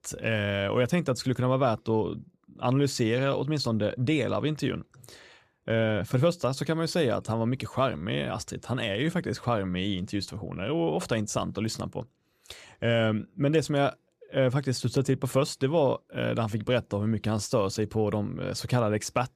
Eh, Och Jag tänkte att det skulle kunna vara värt att analysera åtminstone delar av intervjun. För det första så kan man ju säga att han var mycket charmig, Astrid. Han är ju faktiskt charmig i intervjustationer och ofta intressant att lyssna på. Men det som jag faktiskt stod till på först, det var när han fick berätta om hur mycket han stör sig på de så kallade